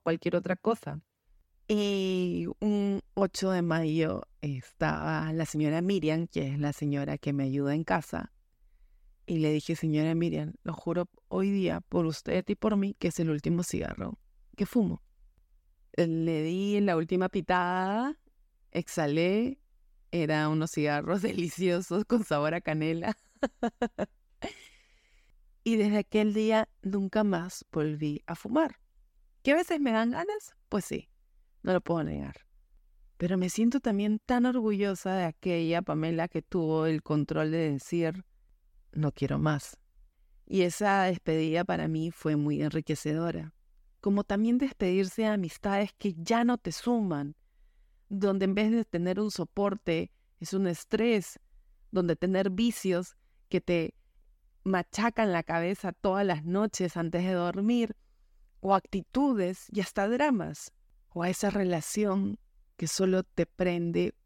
cualquier otra cosa? Y un 8 de mayo estaba la señora Miriam, que es la señora que me ayuda en casa, y le dije, señora Miriam, lo juro hoy día por usted y por mí que es el último cigarro que fumo. Le di la última pitada. Exhalé, eran unos cigarros deliciosos con sabor a canela. y desde aquel día nunca más volví a fumar. ¿Qué a veces me dan ganas? Pues sí, no lo puedo negar. Pero me siento también tan orgullosa de aquella Pamela que tuvo el control de decir, no quiero más. Y esa despedida para mí fue muy enriquecedora. Como también despedirse de amistades que ya no te suman donde en vez de tener un soporte es un estrés, donde tener vicios que te machacan la cabeza todas las noches antes de dormir, o actitudes y hasta dramas, o a esa relación que solo te prende